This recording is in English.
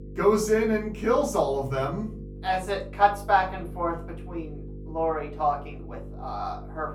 goes in and kills all of them as it cuts back and forth between laurie talking with uh, her